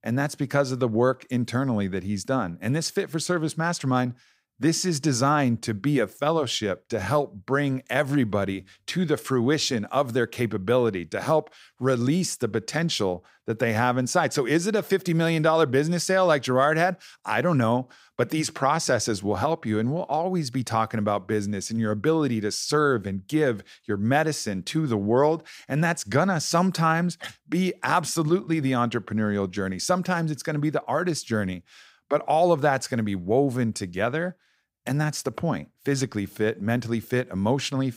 And that's because of the work internally that he's done. And this fit for service mastermind. This is designed to be a fellowship to help bring everybody to the fruition of their capability, to help release the potential that they have inside. So, is it a $50 million business sale like Gerard had? I don't know, but these processes will help you. And we'll always be talking about business and your ability to serve and give your medicine to the world. And that's gonna sometimes be absolutely the entrepreneurial journey. Sometimes it's gonna be the artist journey, but all of that's gonna be woven together. And that's the point. Physically fit, mentally fit, emotionally